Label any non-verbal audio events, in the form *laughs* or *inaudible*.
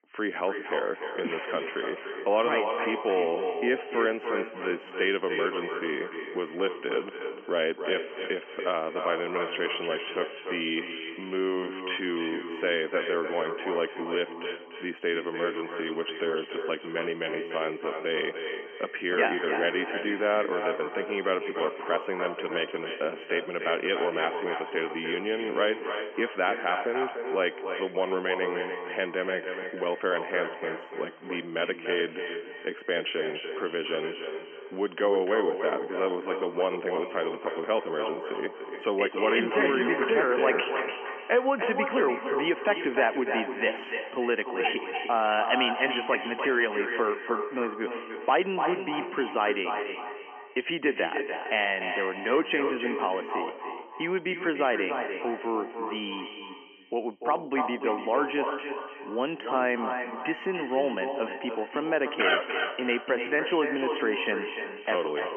free healthcare in this country a lot right. of the people if for instance the state of emergency was lifted right if if uh, the Biden administration like took the move to say that they were going to like lift the state of emergency, which there's just like many, many signs that they appear yeah. either ready to do that or they've been thinking about it. People are pressing them to make an, a statement about it or masking at the state of the Union, right. If that happened, like the one remaining pandemic welfare enhancements, like the Medicaid expansion provision would go away with that because that was like the one thing that was tied to the public health emergency so like what do you intend to, and to you be protecting? clear like it would well, to be clear the effect of that would be this politically uh i mean and just like materially for for millions of people biden would be presiding if he did that and there were no changes in policy he would be presiding over the what would probably be the largest one-time disenrollment of people from medicaid *laughs* In a presidential administration, effort. totally.